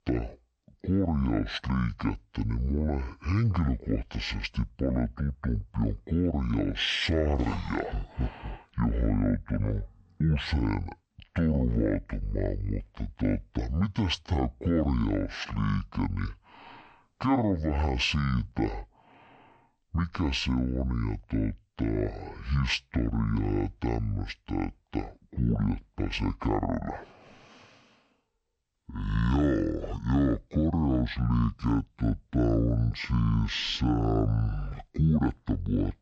korjausliikettä, niin mulle henkilökohtaisesti paljon tutumpi on korjaussarja, johon joutunut usein turvautumaan, mutta totta, miten tämä korjausliike, niin kerro vähän siitä, mikä se on ja tota, historiaa ja tämmöistä, että kuulijat pääsee kärryllä. Joo, joo, korjausliike tota, on siis ä, kuudetta